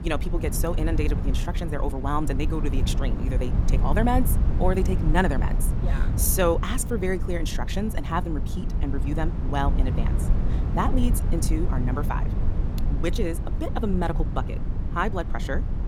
You know, people get so inundated with the instructions, they're overwhelmed and they go to the extreme. Either they take all their meds. Or they take none of their meds. Yeah. So ask for very clear instructions and have them repeat and review them well in advance. That leads into our number five, which is a bit of a medical bucket high blood pressure,